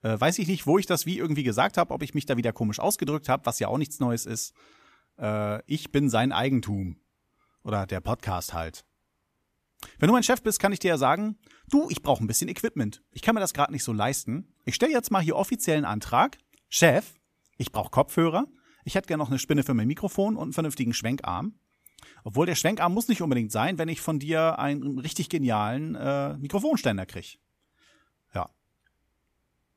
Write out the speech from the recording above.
Äh, weiß ich nicht, wo ich das wie irgendwie gesagt habe, ob ich mich da wieder komisch ausgedrückt habe, was ja auch nichts Neues ist. Äh, ich bin sein Eigentum. Oder der Podcast halt. Wenn du mein Chef bist, kann ich dir ja sagen, du, ich brauche ein bisschen Equipment. Ich kann mir das gerade nicht so leisten. Ich stelle jetzt mal hier offiziellen Antrag. Chef, ich brauche Kopfhörer. Ich hätte gerne noch eine Spinne für mein Mikrofon und einen vernünftigen Schwenkarm. Obwohl der Schwenkarm muss nicht unbedingt sein, wenn ich von dir einen richtig genialen äh, Mikrofonständer krieg. Ja,